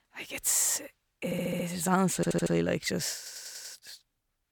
like it's it is honestly like just